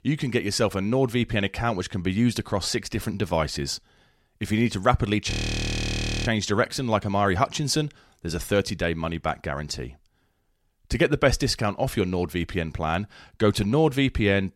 you can get yourself a NordVPN account which can be used across six different devices. If you need to rapidly change direction like Amari Hutchinson, there's a 30 day money back guarantee. To get the best discount off your NordVPN plan, go to